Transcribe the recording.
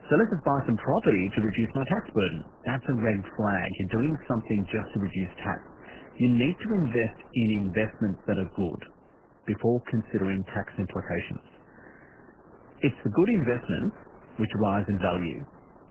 So, let's just buy some property to reduce my tax burden. That's a red flag. You're doing something just to reduce tax. You need to invest in investments that are good before considering tax implications. It's the good investments which rise in value.